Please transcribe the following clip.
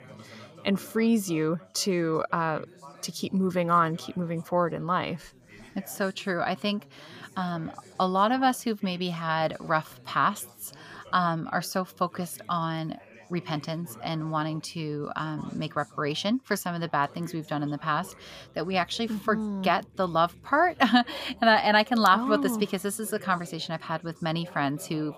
and frees you to uh, to keep moving on, keep moving forward in life. It's so true. I think um, a lot of us who've maybe had rough pasts um, are so focused on. Repentance and wanting to um, make reparation for some of the bad things we've done in the past, that we actually mm-hmm. forget the love part. and, I, and I can laugh oh. about this because this is a conversation I've had with many friends